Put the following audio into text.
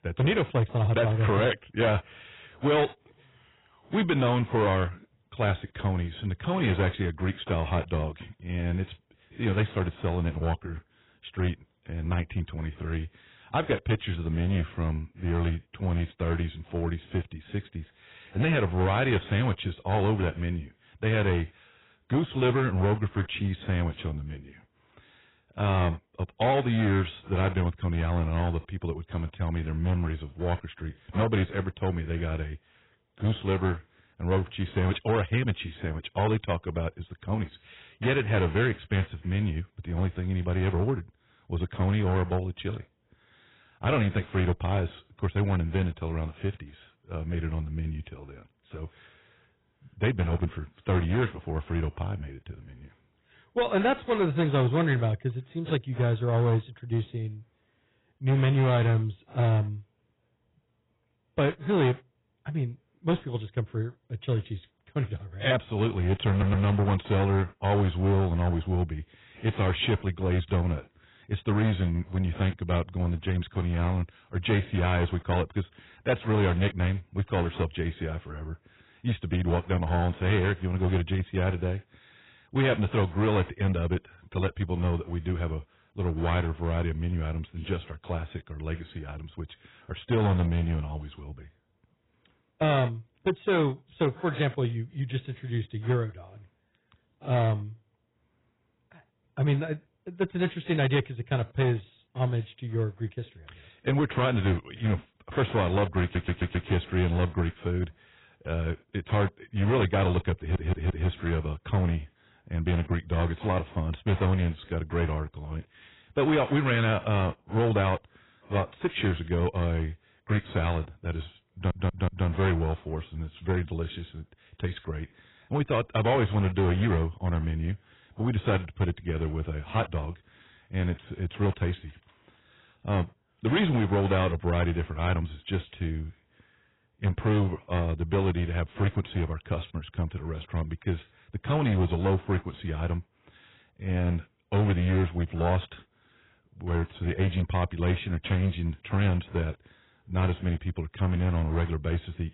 bonito right. flakes on a hot That's dog. That's correct. Yeah. Well. We've been known for our classic conies, and the coney is actually a Greek style hot dog. And it's, you know, they started selling it in Walker Street in 1923. I've got pictures of the menu from the early 20s, 30s, and 40s, 50s, 60s. And they had a variety of sandwiches all over that menu. They had a goose liver and roquefort cheese sandwich on the menu. Um, of all the years that I've been with Coney Island and all the people that would come and tell me their memories of Walker Street, nobody's ever told me they got a. Goose liver and Rover cheese sandwich or a ham and cheese sandwich. All they talk about is the conies. Yet it had a very expansive menu, but the only thing anybody ever ordered was a coney or a bowl of chili. I don't even think Frito pies, of course, they weren't invented until around the 50s, uh, made it on the menu till then. So they've been open for 30 years before a Frito pie made it to the menu. Well, and that's one of the things I was wondering about because it seems like you guys are always introducing new menu items. Um, but really, it, I mean, most people just come for a chili cheese coney dog, right? Absolutely, it's our number one seller, always will, and always will be. It's our Shipley glazed donut. It's the reason when you think about going to James Coney Island or JCI as we call it, because that's really our nickname. We've called ourselves JCI forever. Used to be, you'd walk down the hall and say, "Hey, Eric, you want to go get a JCI today?" We happen to throw a grill at the end of it to let people know that we do have a little wider variety of menu items than just our classic or legacy items, which are still on the menu and always will be. Um. But so, so for example, you, you just introduced a Euro dog. Um, I mean, I, that's an interesting idea because it kind of pays homage to your Greek history. I guess. And we're trying to do you know. First of all, I love Greek history and love Greek food. Uh, it's hard. You really got to look up the history of a coney and being a Greek dog. It's a lot of fun. Smithsonian's got a great article on it. But we we ran out uh, rolled out about six years ago a Greek salad that is done very well for us and it's very delicious and it tastes great and we thought i've always wanted to do a gyro on our menu but we decided to put it together with a hot dog and it's it's real tasty uh, the reason we've rolled out a variety of different items is just to improve uh, the ability to have frequency of our customers come to the restaurant because the coney was a low frequency item and over the years we've lost where it's the aging population or changing trends that not as many people are coming in on a regular basis to eat